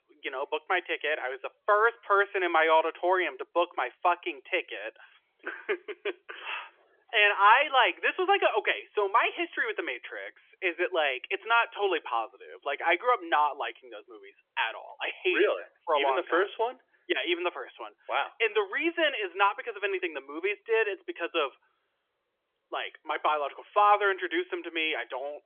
you know, booked my ticket. I was the first person in my auditorium to book my fucking ticket, and I like this was like a, okay. So my history with the Matrix is it like it's not totally positive. Like I grew up not liking those movies at all. I hated really? them for a even long the first time. one. Yeah, even the first one. Wow. And the reason is not because of anything the movies did. It's because of like my biological father introduced him to me i don't